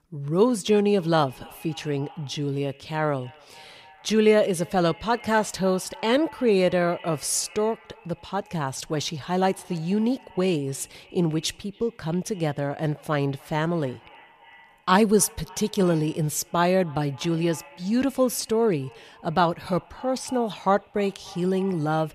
Rose Journey of Love, featuring Julia Carroll. Julia is a fellow podcast host and creator of Storked the Podcast, where she highlights the unique ways in which people come together and find family. I was particularly inspired by Julia's beautiful story about her personal heartbreak, healing, love,